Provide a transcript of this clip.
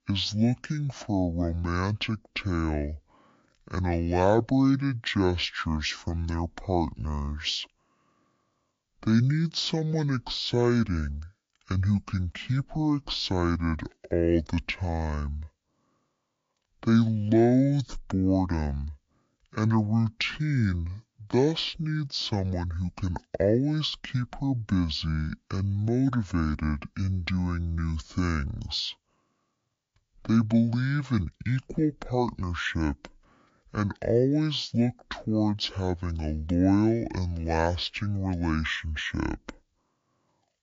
is looking for a romantic tale and elaborated gestures from their partners they need someone exciting and who can keep her excited all the time they loathe boredom and a routine thus needs someone who can always keep her busy and motivated in doing new things they believe in equal partnership and always look towards having a loyal and lasting relationship